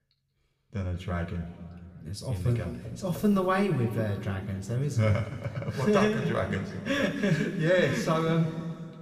than a dragon. It's often it's often the way with uh, dragons, though, isn't it? what duck are dragons? yeah, so. Um